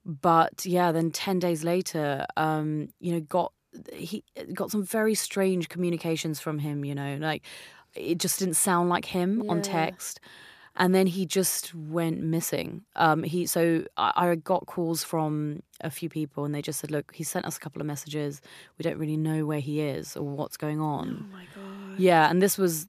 but yeah then 10 days later um you know got he got some very strange communications from him you know like it just didn't sound like him yeah. on text and then he just went missing. Um, he so I, I got calls from a few people, and they just said, "Look, he sent us a couple of messages. We don't really know where he is or what's going on." Oh my god! Yeah, and this was